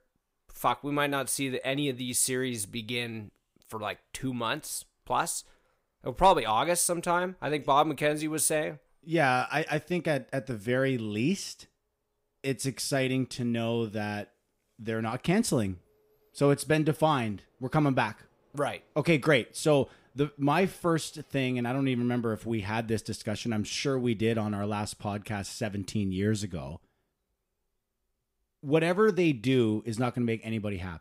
fuck, we might not see that any of these series begin for like two months plus. It'll probably August sometime, I think Bob McKenzie was say. Yeah, I, I think at at the very least, it's exciting to know that they're not canceling. So it's been defined. We're coming back. Right. Okay, great. So the my first thing and I don't even remember if we had this discussion, I'm sure we did on our last podcast 17 years ago. Whatever they do is not going to make anybody